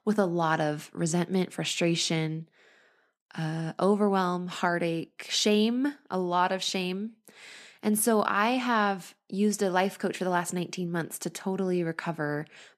with a lot of resentment, frustration, uh, overwhelm, heartache, shame, a lot of shame. And so I have used a life coach for the last 19 months to totally recover